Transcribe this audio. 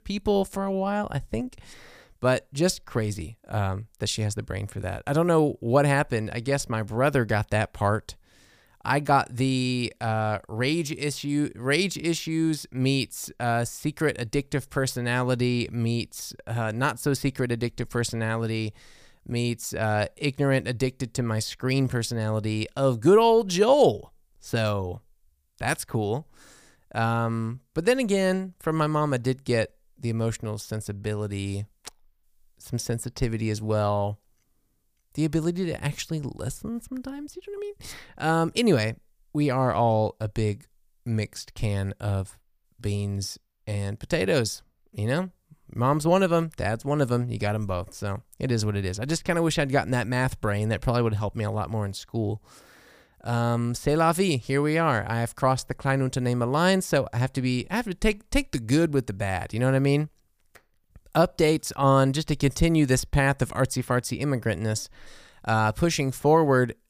people for a while i think but just crazy um, that she has the brain for that i don't know what happened i guess my brother got that part i got the uh, rage issue rage issues meets uh, secret addictive personality meets uh, not so secret addictive personality Meets uh, ignorant, addicted to my screen personality of good old Joel. So that's cool. Um, but then again, from my mom, I did get the emotional sensibility, some sensitivity as well, the ability to actually listen sometimes. You know what I mean? Um, anyway, we are all a big mixed can of beans and potatoes, you know? Mom's one of them. Dad's one of them. You got them both. So it is what it is. I just kind of wish I'd gotten that math brain. That probably would have Helped me a lot more in school. Um, c'est la vie. Here we are. I have crossed the Klein to name a line, so I have to be. I have to take take the good with the bad. You know what I mean? Updates on just to continue this path of artsy fartsy immigrantness, uh, pushing forward.